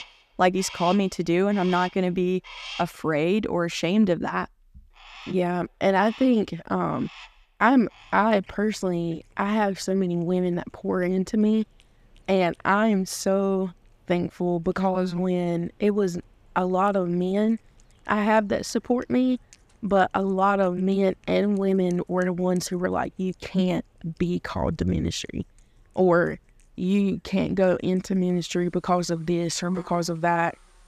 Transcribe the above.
like he's called me to do. And I'm not going to be afraid or ashamed of that. Yeah. And I think um, I'm, I personally, I have so many women that pour into me and I'm so thankful because when it was a lot of men I have that support me but a lot of men and women were the ones who were like you can't be called to ministry or you can't go into ministry because of this or because of that